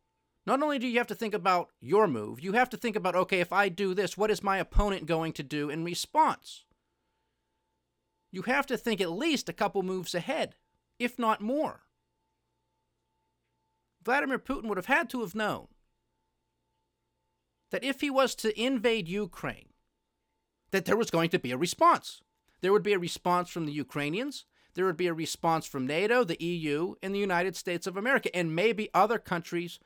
Not only do you have to think about your move, you have to think about okay, if I do this, what is my opponent going to do in response? You have to think at least a couple moves ahead, if not more. Vladimir Putin would have had to have known that if he was to invade Ukraine, that there was going to be a response. There would be a response from the Ukrainians. There would be a response from NATO, the EU, and the United States of America, and maybe other countries